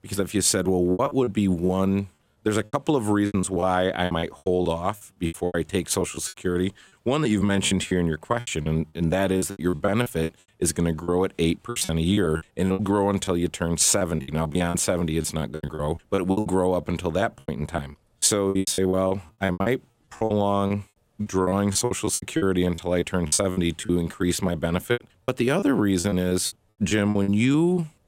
Because if you said, well, what would be one. There's a couple of reasons why I might hold off before I take Social Security. One that you've mentioned here in your question, and, and that is that your benefit is going to grow at 8% a year and it'll grow until you turn 70. Now, beyond 70, it's not going to grow, but it will grow up until that point in time. So you say, well, I might prolong drawing Social Security until I turn 70 to increase my benefit. But the other reason is, Jim, when you